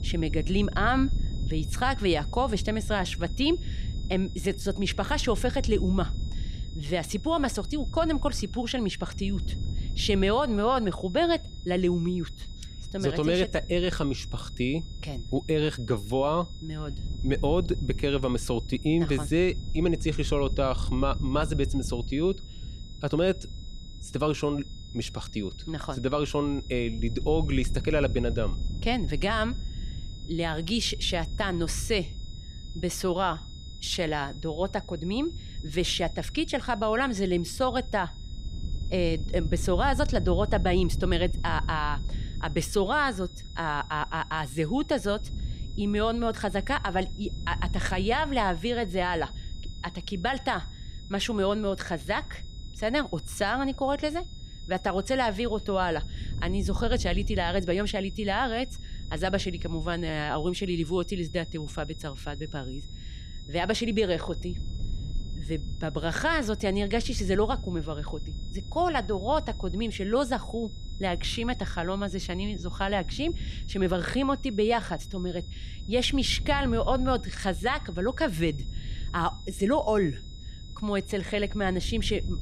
שמגדלים עם ויצחק ויעקב ושתים עשרה השבטים הם, זאת, זאת משפחה שהופכת לאומה והסיפור המסורתי הוא קודם כל סיפור של משפחתיות שמאוד מאוד מחוברת ללאומיות זאת אומרת, זאת אומרת יש ש... הערך המשפחתי כן. הוא ערך גבוה מאוד מאוד בקרב המסורתיים נכון. וזה אם אני צריך לשאול אותך מה, מה זה בעצם מסורתיות את אומרת זה דבר ראשון משפחתיות נכון זה דבר ראשון אה, לדאוג להסתכל על הבן אדם כן וגם להרגיש שאתה נושא בשורה של הדורות הקודמים ושהתפקיד שלך בעולם זה למסור את הבשורה הזאת לדורות הבאים זאת אומרת הבשורה הזאת הזהות הזאת היא מאוד מאוד חזקה אבל היא, אתה חייב להעביר את זה הלאה אתה קיבלת משהו מאוד מאוד חזק בסדר אוצר אני קוראת לזה ואתה רוצה להעביר אותו הלאה אני זוכרת שעליתי לארץ ביום שעליתי לארץ אז אבא שלי כמובן ההורים שלי ליוו אותי לשדה התעופה בצרפת בפריז ואבא שלי בירך אותי ובברכה הזאת אני הרגשתי שזה לא רק הוא מברך אותי זה כל הדורות הקודמים שלא זכו להגשים את החלום הזה שאני זוכה להגשים שמברכים אותי ביחד זאת אומרת יש משקל מאוד מאוד חזק אבל לא כבד זה לא עול כמו אצל חלק מהאנשים